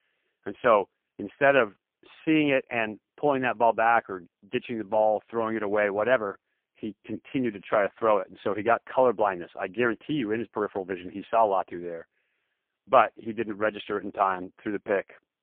And so instead of seeing it and pulling that ball back or ditching the ball, throwing it away, whatever, he continued to try to throw it. And so he got colorblindness. I guarantee you, in his peripheral vision, he saw Latu there, but he didn't register it in time through the pick.